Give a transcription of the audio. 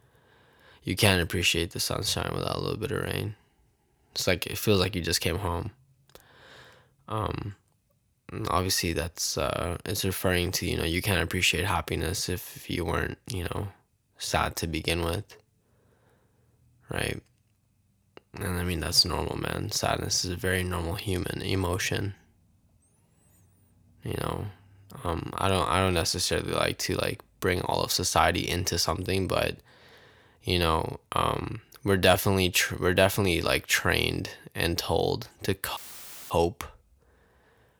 you can't appreciate the sunshine without a little bit of rain. It's like, it feels like you just came home. Um, obviously that's uh it's referring to you know you can't appreciate happiness if you weren't you know sad to begin with right and i mean that's normal man sadness is a very normal human emotion you know um i don't i don't necessarily like to like bring all of society into something but you know um we're definitely tr- we're definitely like trained and told to cope